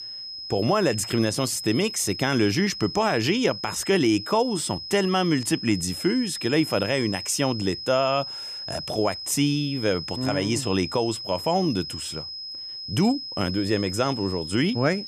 Pour moi, la discrimination systémique, c'est quand le juge ne peut pas agir parce que les causes sont tellement multiples et diffuses que là, il faudrait une action de l'État euh, proactive pour mmh. travailler sur les causes profondes de tout cela. D'où, un deuxième exemple aujourd'hui, oui.